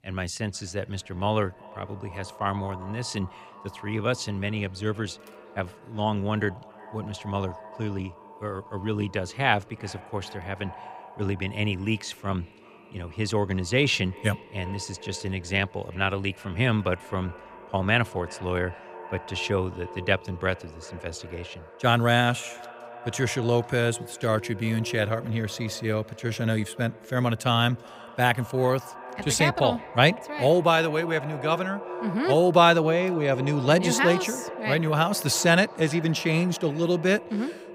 and my sense is that Mr. Mueller probably has far more than this, and the three of us and many observers have long wondered what Mr. Mueller clearly or, or really does have, because of course there haven't really been any leaks from, you know, his organization, yep. and this is just an example of not a leak from him, but from Paul Manafort's lawyer, but to show the, the depth and breadth of this investigation. John Rash, Patricia Lopez with Star Tribune, Chad Hartman here, CCO. Patricia, I know you've spent a fair amount of time. Back and forth at to St. Paul, right? right? Oh, by the way, we have a new governor. Mm-hmm. Oh, by the way, we have a new legislature, a new house. Right? A new house. The Senate has even changed a little bit.